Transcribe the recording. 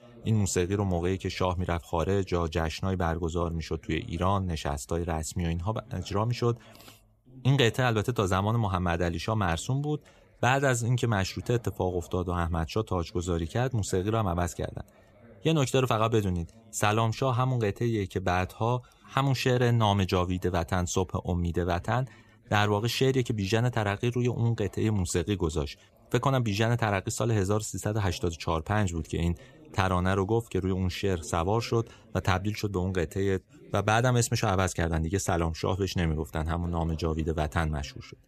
این موسیقی رو موقعی که شاه میرفت خارج جا جشنای برگزار میشد توی ایران نشستای رسمی و اینها ب... اجرا میشد این قطعه البته تا زمان محمد علی شا مرسوم بود بعد از اینکه مشروطه اتفاق افتاد و احمد تاجگذاری کرد موسیقی را هم عوض کردن یه نکته رو فقط بدونید سلام شاه همون قطعه که بعدها همون شعر نام جاوید وطن صبح امید وطن در واقع شعریه که بیژن ترقی روی اون قطعه موسیقی گذاشت فکر کنم بیژن ترقی سال 1384 بود که این ترانه رو گفت که روی اون شعر سوار شد و تبدیل شد به اون قطعه و بعدم اسمش رو عوض کردن دیگه سلام شاه بهش نمیگفتن همون نام جاوید وطن مشهور شد